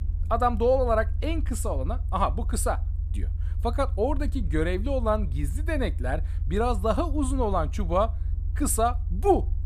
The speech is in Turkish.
Adam doğal olarak en kısa olana, aha bu kısa Diyor. Fakat oradaki görevli olan gizli denekler biraz daha uzun olan çubuğa kısa bu